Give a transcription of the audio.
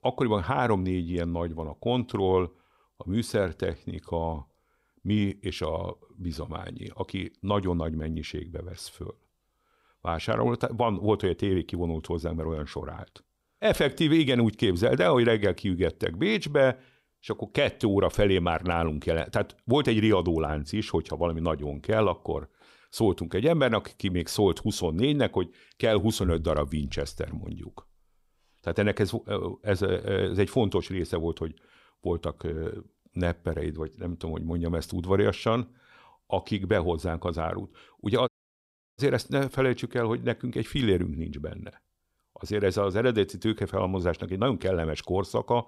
akkoriban három-négy ilyen nagy van a kontroll, a műszertechnika, mi és a bizományi, aki nagyon nagy mennyiségbe vesz föl. Vásárol, van volt olyan tévé kivonult hozzánk, mert olyan sorált. állt. Effektív, igen, úgy képzeld el, hogy reggel kiügedtek Bécsbe, és akkor kettő óra felé már nálunk jelent. Tehát volt egy riadó lánc is, hogyha valami nagyon kell, akkor szóltunk egy embernek, aki még szólt 24-nek, hogy kell 25 darab Winchester mondjuk. Tehát ennek ez, ez, ez egy fontos része volt, hogy voltak neppereid, vagy nem tudom, hogy mondjam ezt udvariasan, akik behozzánk az árut. Ugye azért ezt ne felejtsük el, hogy nekünk egy filérünk nincs benne. Azért ez az eredeti tőkefelhalmozásnak egy nagyon kellemes korszaka,